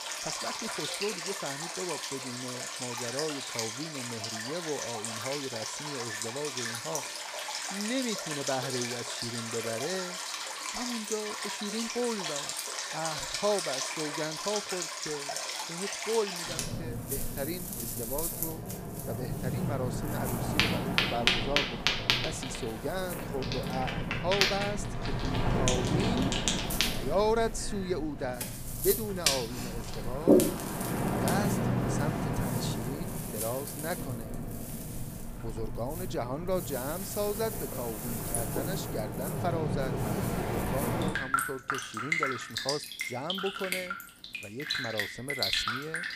پس وقتی خسرو دیگه فهمید بابا بدون ماجرای کاوین و مهریه و آینهای رسمی ازدواج و اینها نمیتونه بهره ای از شیرین ببره همونجا به شیرین قول داد عهدها بس و سوگندها خورد که بهت قول میدم که بهترین ازدواج رو و بهترین مراسم عروسی رو برای تو برگزار بکنم بسی سوگند خرد و عهد ها بست که بیکاوین نیارت سوی او دست بدون آین ازدواج دست به سمت تن شیرین دراز نکنه بزرگان جهان را جمع سازد به کاوین کردنش گردن فرازد همه بزرگان رو همونطور که شیرین دلش میخواست جمع بکنه و یک مراسم رسمی